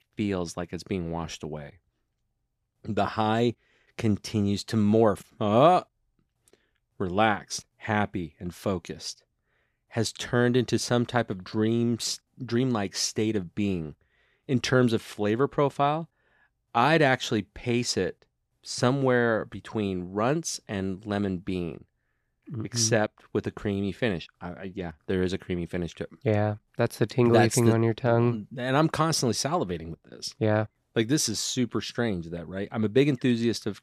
feels like it's being washed away. The high continues to morph. Uh oh, relaxed, happy, and focused. Has turned into some type of dream dreamlike state of being. In terms of flavor profile, I'd actually pace it. Somewhere between Runts and Lemon Bean, mm-hmm. except with a creamy finish. I, I, yeah, there is a creamy finish to it. Yeah, that's the tingling on your tongue. And I'm constantly salivating with this. Yeah, like this is super strange. That right? I'm a big enthusiast of